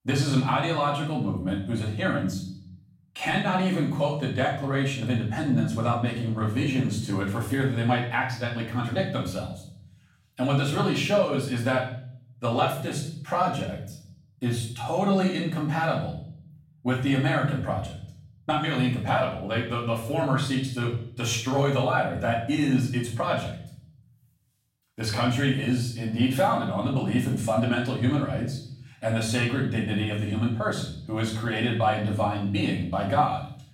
This is an ideological movement whose adherents cannot even quote the Declaration of Independence without making revisions to it for fear that they might accidentally contradict themselves. And what this really shows is that the leftist project is totally incompatible with the American project. Not merely incompatible, they, the, the former seeks to destroy the latter. That is its project. This country is indeed founded on the belief in fundamental human rights and the sacred dignity of the human person, who is created by a divine being, by God.